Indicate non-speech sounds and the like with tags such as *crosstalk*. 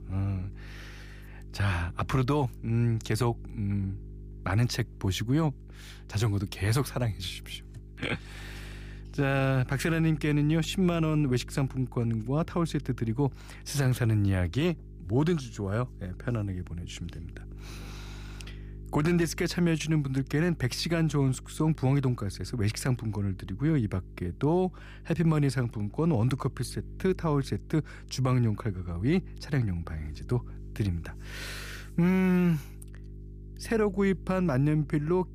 음. 자, 앞으로도 음, 계속 음, 많은 책 보시고요. 자전거도 계속 사랑해 주십시오. *laughs* 자, 박세라님께는요, 10만원 외식상품권과 타월 세트 드리고, 세상 사는 이야기, 모든주 좋아요. 예, 편안하게 보내주시면 됩니다. 골든디스크에 참여해주는 분들께는 100시간 좋은 숙성 부엉이 돈가스에서 외식 상품권을 드리고요. 이 밖에도 해피머니 상품권, 원두커피 세트, 타월 세트, 주방용 칼과 가위, 차량용 방향제도 드립니다. 음 새로 구입한 만년필로